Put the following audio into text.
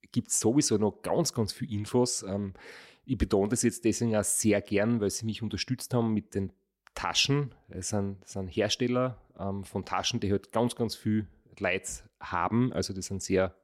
gibt es sowieso noch ganz ganz viel Infos. Ich betone das jetzt deswegen auch sehr gern, weil sie mich unterstützt haben mit den Taschen. Es sind, sind Hersteller von Taschen, die halt ganz ganz viel Leute haben, also das sind sehr